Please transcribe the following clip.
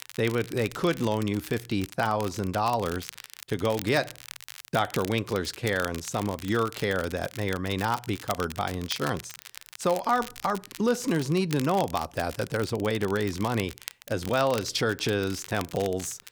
they, would, they could loan you $50000 to go get dr winkler's care and some of your care that may or may not be covered by insurance so our, our listeners need to know about that that there's a way to raise money as well as churches temples